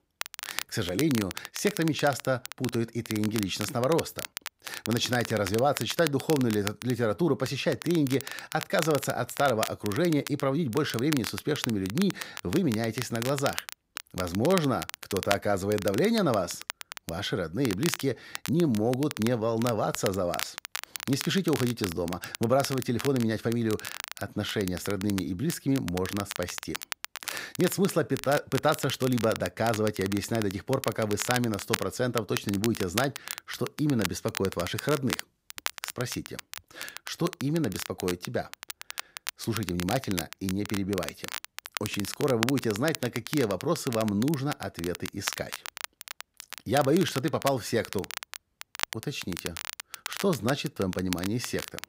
К сожалению, с сектами часто путают и тренинги личностного роста. Вы начинаете развиваться, читать духовную лит- литературу, посещать тренинги, отказываться от старого окружения и проводить больше времени с успешными людьми, вы меняетесь на глазах. Возможно, кто-то оказывает давление на вас. Ваши родные и близкие не могут не волноваться за вас. Не спешите уходить из дома, выбрасывать телефон и менять фамилию. Отношения с родными и близкими можно спасти. Нет смысла пита- пытаться что-либо доказывать и объяснять до тех пор, пока вы сами на 100% точно не будете знать, что именно беспокоит ваших родных. Спросите. Что именно беспокоит тебя? Слушайте внимательно и не перебивайте. Очень скоро вы будете знать, на какие вопросы вам нужно ответы искать. «Я боюсь, что ты попал в секту». «Уточните, что значит в твоем понимании секта?»